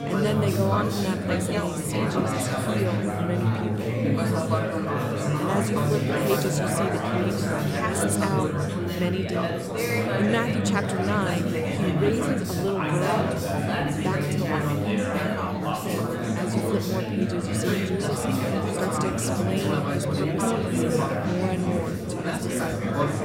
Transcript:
And then they go on from that place and they see Jesus heal many people. And as you flip the pages, you see that he casts out many demons. In Matthew chapter 9, he raises a little girl back to life. As you flip more pages, you see that Jesus starts to explain his purposes. More and more to his disciples.